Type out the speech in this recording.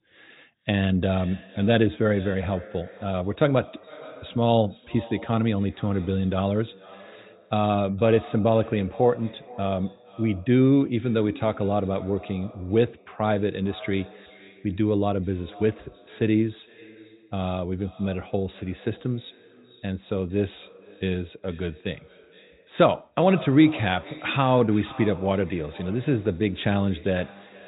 And, um, and that is very, very helpful. Uh, we're talking about a small piece of the economy, only $200 billion, uh, but it's symbolically important. Um, we do, even though we talk a lot about working with private industry, we do a lot of business with cities. Uh, we've implemented whole city systems. And so this is a good thing. So, I wanted to recap how do we speed up water deals? You know, this is the big challenge that